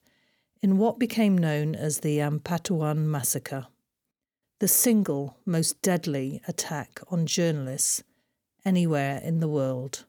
in what became known as the Ampatuan massacre the single most deadly attack on journalists anywhere in the world